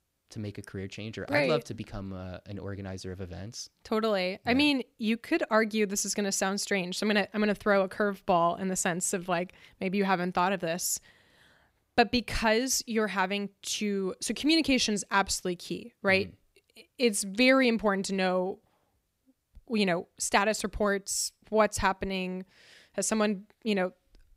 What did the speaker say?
to make a career change or great. I'd love to become a, an organizer of events. Totally. Yeah. I mean, you could argue this is going to sound strange. So I'm going to I'm going to throw a curveball in the sense of like maybe you haven't thought of this but because you're having to so communication is absolutely key right mm-hmm. it's very important to know you know status reports what's happening has someone you know